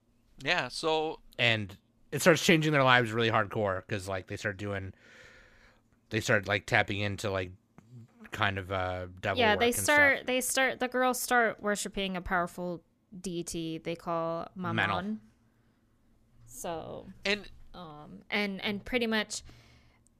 Yeah. So, and it starts changing their lives really hardcore because, like, they start doing, they start, like, tapping into, like, Kind of a uh, devil. Yeah, work they and start, stuff. they start, the girls start worshipping a powerful deity they call Mammon. So, and, um, and, and pretty much